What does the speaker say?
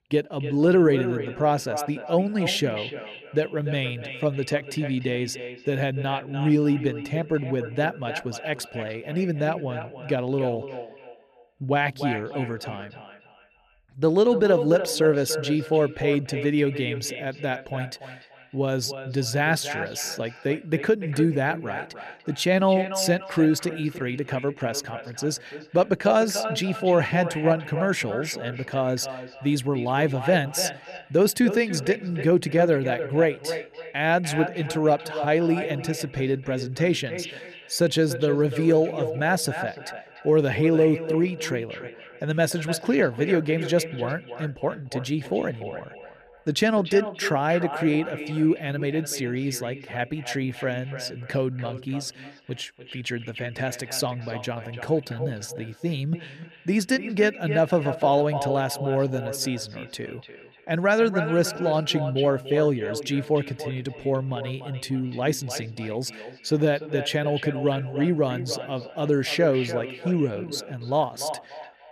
get obliterated in the process. The only show that remained from the Tech TV days that had not really been tampered with that much was X-Play. And even that one got a little wackier over time. The little bit of lip service G4 paid to video games at that point. Was disastrous. Like they, they couldn't do that right. The channel sent crews to E3 to cover press conferences, but because G4 had to run commercials and because these were live events, those two things didn't go together that great. Ads would interrupt highly anticipated presentations, such as the reveal of Mass Effect or the Halo 3 trailer. And the message was clear video games just weren't important to G4 anymore. The channel did try to create a few animated series like Happy Tree Friends and Code Monkeys, which featured the fantastic song by Jonathan Colton as the theme. These didn't get enough of a following to last more than a season or two. And rather than risk launching more failures, G4 continued to pour money into licensing deals so that the channel could run reruns of other shows like Heroes and Lost.